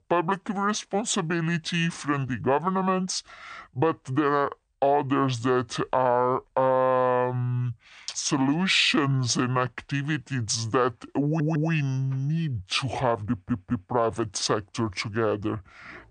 public responsibility, friendly governments, but there are others that are um, solutions and activities that we need to have the private sector together,